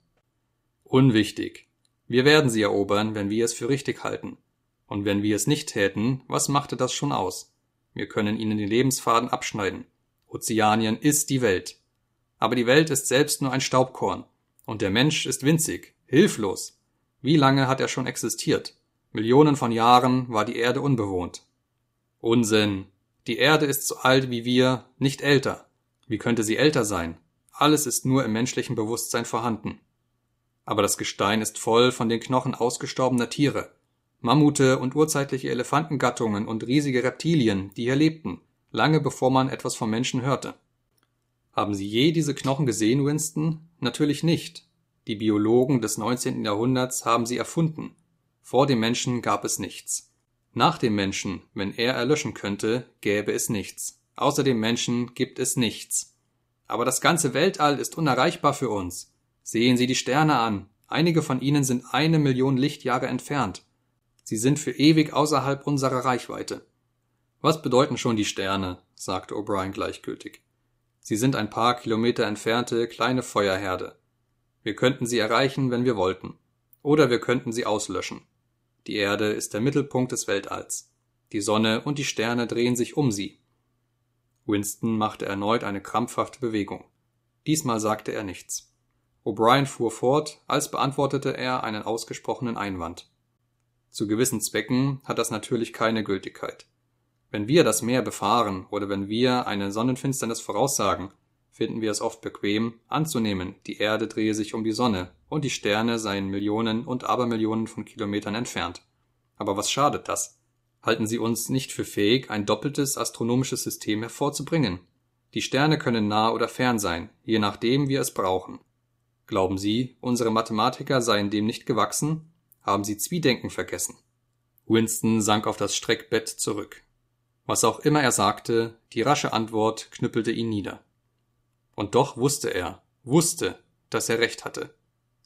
Unwichtig. Wir werden sie erobern, wenn wir es für richtig halten. Und wenn wir es nicht täten, was machte das schon aus? Wir können ihnen den Lebensfaden abschneiden. Ozeanien ist die Welt. Aber die Welt ist selbst nur ein Staubkorn. Und der Mensch ist winzig, hilflos. Wie lange hat er schon existiert? Millionen von Jahren war die Erde unbewohnt. Unsinn. Die Erde ist so alt wie wir, nicht älter. Wie könnte sie älter sein? Alles ist nur im menschlichen Bewusstsein vorhanden. Aber das Gestein ist voll von den Knochen ausgestorbener Tiere, Mammute und urzeitliche Elefantengattungen und riesige Reptilien, die hier lebten, lange bevor man etwas vom Menschen hörte. Haben Sie je diese Knochen gesehen, Winston? Natürlich nicht. Die Biologen des 19. Jahrhunderts haben sie erfunden. Vor dem Menschen gab es nichts. Nach dem Menschen, wenn er erlöschen könnte, gäbe es nichts. Außer dem Menschen gibt es nichts. Aber das ganze Weltall ist unerreichbar für uns. Sehen Sie die Sterne an. Einige von ihnen sind eine Million Lichtjahre entfernt. Sie sind für ewig außerhalb unserer Reichweite. Was bedeuten schon die Sterne? sagte O'Brien gleichgültig. Sie sind ein paar Kilometer entfernte kleine Feuerherde. Wir könnten sie erreichen, wenn wir wollten. Oder wir könnten sie auslöschen. Die Erde ist der Mittelpunkt des Weltalls. Die Sonne und die Sterne drehen sich um sie. Winston machte erneut eine krampfhafte Bewegung. Diesmal sagte er nichts. O'Brien fuhr fort, als beantwortete er einen ausgesprochenen Einwand. Zu gewissen Zwecken hat das natürlich keine Gültigkeit. Wenn wir das Meer befahren oder wenn wir eine Sonnenfinsternis voraussagen, finden wir es oft bequem anzunehmen, die Erde drehe sich um die Sonne und die Sterne seien Millionen und Abermillionen von Kilometern entfernt. Aber was schadet das? Halten Sie uns nicht für fähig, ein doppeltes astronomisches System hervorzubringen. Die Sterne können nah oder fern sein, je nachdem, wie wir es brauchen. Glauben Sie, unsere Mathematiker seien dem nicht gewachsen, haben sie Zwiedenken vergessen? Winston sank auf das Streckbett zurück. Was auch immer er sagte, die rasche Antwort knüppelte ihn nieder. Und doch wusste er wusste, dass er recht hatte.